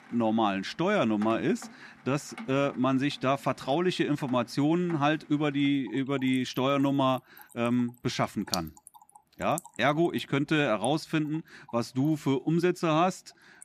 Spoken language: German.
normalen Steuernummer ist, dass äh, man sich da vertrauliche Informationen halt über die, über die Steuernummer ähm, beschaffen kann. Ja, Ergo, ich könnte herausfinden, was du für Umsätze hast,